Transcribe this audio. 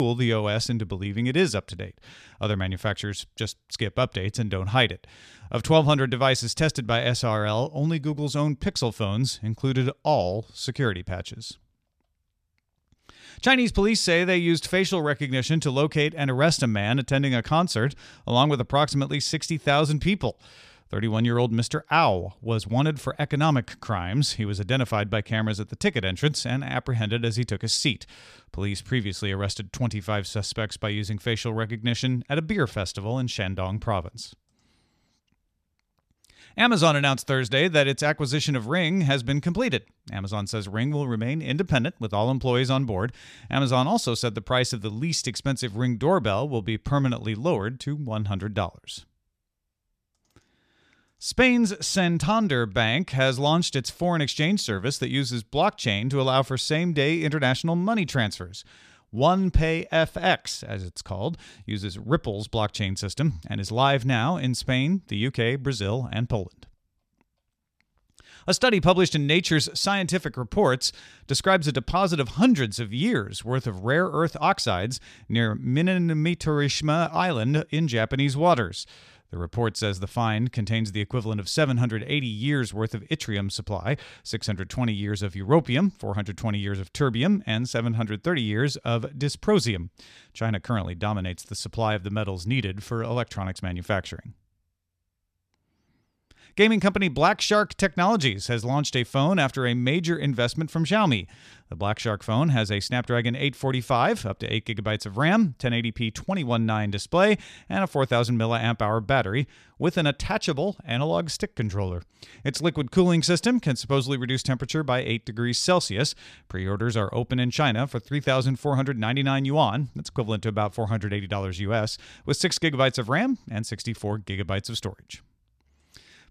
the OS into believing it is up to date. Other manufacturers just skip updates and don't hide it. Of 1,200 devices tested by SRL, only Google's own Pixel phones included all security patches. Chinese police say they used facial recognition to locate and arrest a man attending a concert along with approximately 60,000 people. 31-year-old Mr. Ao was wanted for economic crimes. He was identified by cameras at the ticket entrance and apprehended as he took a seat. Police previously arrested 25 suspects by using facial recognition at a beer festival in Shandong province. Amazon announced Thursday that its acquisition of Ring has been completed. Amazon says Ring will remain independent with all employees on board. Amazon also said the price of the least expensive Ring doorbell will be permanently lowered to $100. Spain's Santander Bank has launched its foreign exchange service that uses blockchain to allow for same day international money transfers. OnePay FX, as it's called, uses Ripple's blockchain system and is live now in Spain, the UK, Brazil and Poland. A study published in Nature's Scientific Reports describes a deposit of hundreds of years' worth of rare earth oxides near Minamitorishima Island in Japanese waters. The report says the find contains the equivalent of 780 years' worth of yttrium supply, 620 years of europium, 420 years of terbium, and 730 years of dysprosium. China currently dominates the supply of the metals needed for electronics manufacturing. Gaming company Black Shark Technologies has launched a phone after a major investment from Xiaomi. The Black Shark phone has a Snapdragon 845, up to 8GB of RAM, 1080p 21.9 display, and a 4000 hour battery with an attachable analog stick controller. Its liquid cooling system can supposedly reduce temperature by 8 degrees Celsius. Pre orders are open in China for 3,499 yuan, that's equivalent to about $480 US, with 6GB of RAM and 64GB of storage.